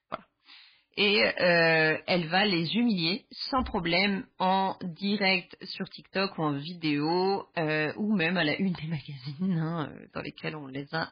Voilà. Et euh, elle va les humilier sans problème en direct sur TikTok ou en vidéo, euh, ou même à la une des magazines hein, dans lesquelles on les a